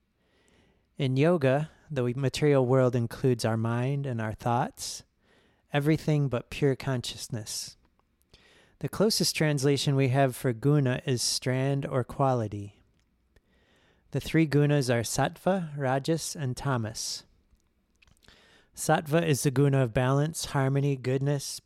In yoga, the material world includes our mind and our thoughts, everything but pure consciousness. The closest translation we have for guna is strand or quality. The three gunas are sattva, rajas, and tamas. Sattva is the guna of balance, harmony, goodness,